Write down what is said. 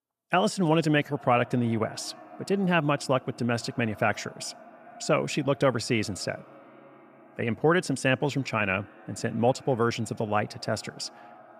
Allison wanted to make her product in the US, but didn't have much luck with domestic manufacturers, so she looked overseas instead. They imported some samples from China and sent multiple versions of the light to testers,